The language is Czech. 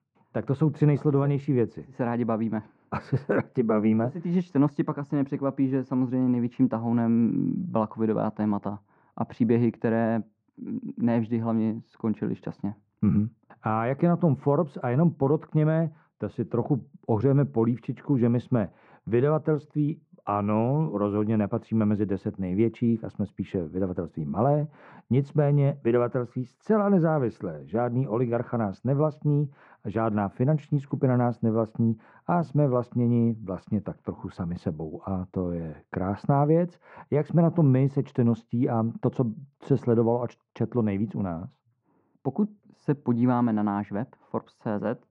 Tak to jsou tři nejsledovanější věci. Asi se rádi bavíme. Asi se rádi bavíme. Co se týče čtenosti, pak asi nepřekvapí, že samozřejmě největším tahounem byla covidová témata. A příběhy, které nevždy hlavně skončily šťastně. Mm-hmm. A jak je na tom Forbes? A jenom podotkněme to si trochu ohřejeme polívčičku že my jsme vydavatelství ano, rozhodně nepatříme mezi deset největších a jsme spíše vydavatelství malé, nicméně vydavatelství zcela nezávislé. Žádný oligarcha nás nevlastní, žádná finanční skupina nás nevlastní a jsme vlastněni vlastně tak trochu sami sebou a to je krásná věc. Jak jsme na to my se čteností a to, co se sledovalo a četlo nejvíc u nás? Pokud se podíváme na náš web Forbes.cz,